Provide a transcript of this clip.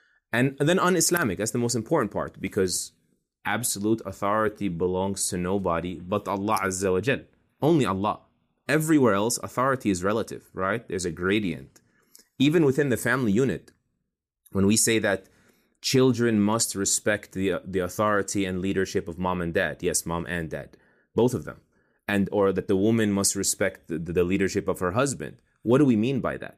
and, and then un-Islamic. That's the most important part because absolute authority belongs to nobody but Allah Azza wa Only Allah. Everywhere else, authority is relative, right? There's a gradient. Even within the family unit, when we say that children must respect the, the authority and leadership of mom and dad, yes, mom and dad both of them and or that the woman must respect the, the leadership of her husband what do we mean by